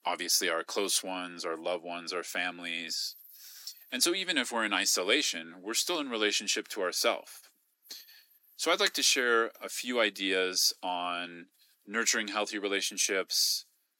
obviously our close ones, our loved ones, our families. And so even if we're in isolation, we're still in relationship to ourself. So I'd like to share a few ideas on nurturing healthy relationships,